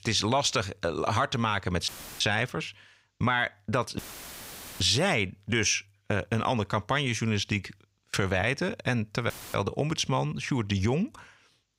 is lastig uh, hard te maken met cijfers. Maar dat zij dus uh, een andere campagnejournalistiek. Verwijten. En terwijl de ombudsman Sjoerd de Jong,